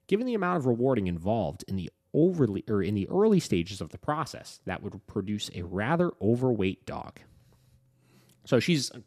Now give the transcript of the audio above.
Given the amount of rewarding involved in the, overly, or in the early stages of the process, that would produce a rather overweight dog. So she's